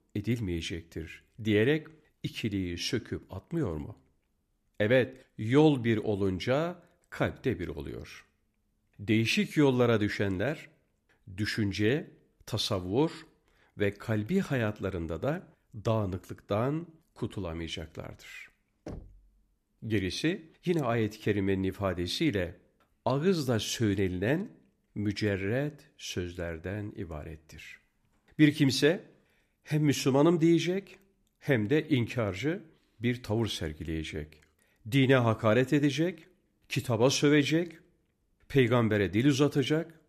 edilmeyecektir diyerek ikiliği söküp atmıyor mu? Evet, yol bir olunca kalpte bir oluyor. Değişik yollara düşenler, düşünce, tasavvur, ve kalbi hayatlarında da dağınıklıktan kutulamayacaklardır. Gerisi yine ayet-i kerimenin ifadesiyle ağızda söylenilen mücerret sözlerden ibarettir. Bir kimse hem Müslümanım diyecek hem de inkarcı bir tavır sergileyecek. Dine hakaret edecek, kitaba sövecek, peygambere dil uzatacak.